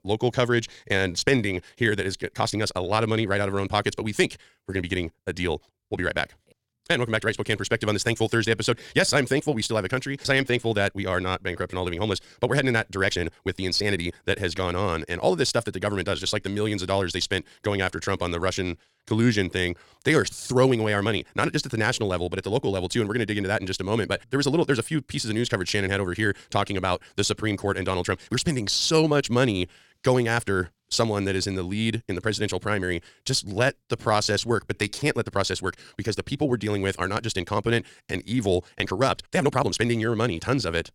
local coverage and spending here that is costing us a lot of money right out of our own pockets. But we think. We're going to be getting a deal. We'll be right back. And welcome back to Right Spokane Perspective on this thankful Thursday episode. Yes, I'm thankful we still have a country. I am thankful that we are not bankrupt and all living homeless. But we're heading in that direction with the insanity that has gone on. And all of this stuff that the government does, just like the millions of dollars they spent going after Trump on the Russian collusion thing they are throwing away our money not just at the national level but at the local level too and we're going to dig into that in just a moment but there was a little there's a few pieces of news coverage shannon had over here talking about the supreme court and donald trump we we're spending so much money going after someone that is in the lead in the presidential primary just let the process work but they can't let the process work because the people we're dealing with are not just incompetent and evil and corrupt they have no problem spending your money tons of it